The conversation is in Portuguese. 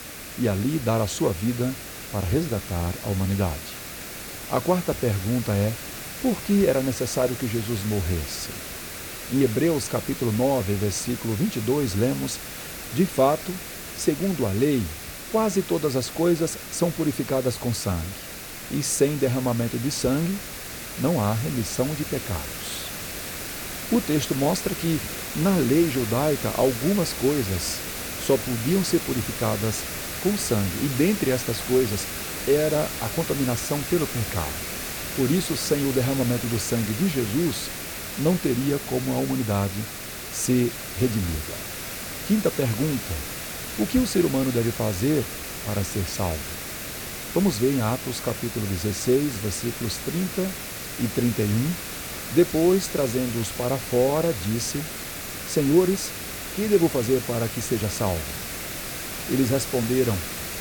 e ali dar a sua vida para resgatar a humanidade. A quarta pergunta é: por que era necessário que Jesus morresse? Em Hebreus, capítulo 9, versículo 22, lemos: "De fato, segundo a lei, quase todas as coisas são purificadas com sangue, e sem derramamento de sangue não há remissão de pecados." O texto mostra que na lei judaica algumas coisas só podiam ser purificadas com sangue, e dentre estas coisas era a contaminação pelo pecado. Por isso, sem o derramamento do sangue de Jesus, não teria como a humanidade ser redimida. Quinta pergunta: O que o ser humano deve fazer para ser salvo? Vamos ver em Atos, capítulo 16, versículos 30 e 31. Depois, trazendo-os para fora, disse: Senhores, que devo fazer para que seja salvo? Eles responderam: